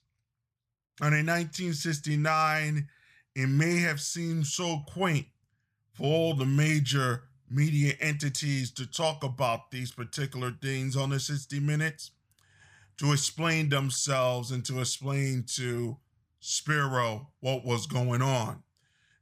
And in 1969, it may have seemed so quaint for all the major media entities to talk about these particular things on the 60 Minutes to explain themselves and to explain to Spiro what was going on.